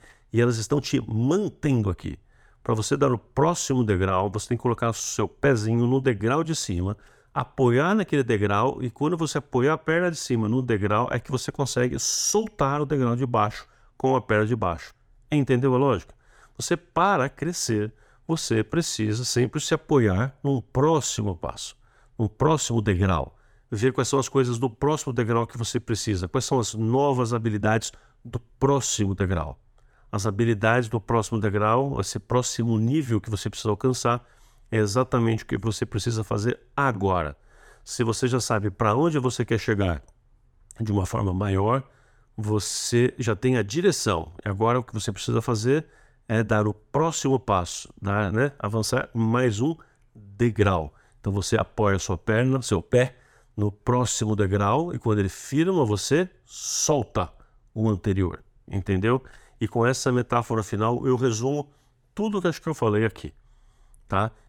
e elas estão te mantendo aqui. Para você dar o próximo degrau, você tem que colocar o seu pezinho no degrau de cima, apoiar naquele degrau e quando você apoiar a perna de cima no degrau é que você consegue soltar o degrau de baixo com a perna de baixo. Entendeu a lógica? Você para crescer, você precisa sempre se apoiar no próximo passo, no próximo degrau. Ver quais são as coisas do próximo degrau que você precisa. Quais são as novas habilidades do próximo degrau. As habilidades do próximo degrau, esse próximo nível que você precisa alcançar, é exatamente o que você precisa fazer agora. Se você já sabe para onde você quer chegar de uma forma maior, você já tem a direção. Agora o que você precisa fazer é dar o próximo passo né? avançar mais um degrau. Então você apoia a sua perna, seu pé no próximo degrau e quando ele firma você, solta o anterior, entendeu? E com essa metáfora final eu resumo tudo que o que eu falei aqui, tá?